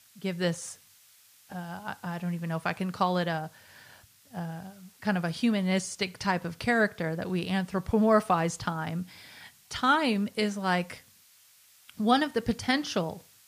give this uh i don't even know if I can call it a uh, kind of a humanistic type of character that we anthropomorphize time time is like one of the potential